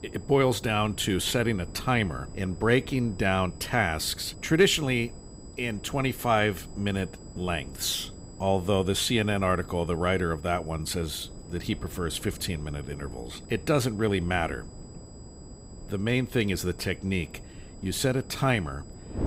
It boils down to setting a timer and breaking down tasks traditionally in 25 minute lengths. Although the CNN article, the writer of that one says that he prefers 15 minute intervals. It doesn't really matter. The main thing is the technique. You set a timer